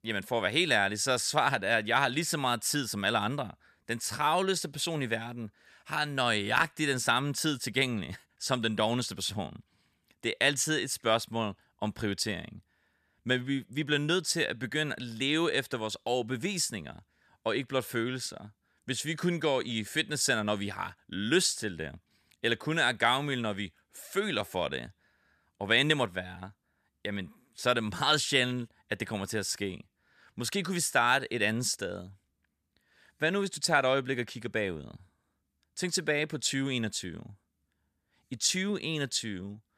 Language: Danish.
Jamen for at være helt ærlig, så er svaret, at jeg har lige så meget tid som alle andre. Den travleste person i verden har nøjagtigt den samme tid tilgængelig som den dogneste person. Det er altid et spørgsmål om prioritering. Men vi, vi bliver nødt til at begynde at leve efter vores overbevisninger og ikke blot følelser. Hvis vi kun går i fitnesscenter, når vi har lyst til det, eller kun er gavmild, når vi føler for det, og hvad end det måtte være, jamen, så er det meget sjældent, at det kommer til at ske. Måske kunne vi starte et andet sted. Hvad nu, hvis du tager et øjeblik og kigger bagud? Tænk tilbage på 2021. I